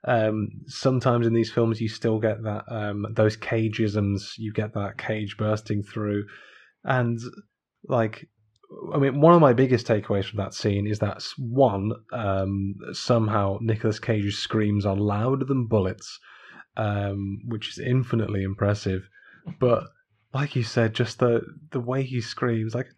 um, sometimes in these films, you still get that um those cageisms you get that cage bursting through, and like I mean one of my biggest takeaways from that scene is thats one um somehow Nicolas Cage's screams are louder than bullets um which is infinitely impressive, but like you said, just the the way he screams like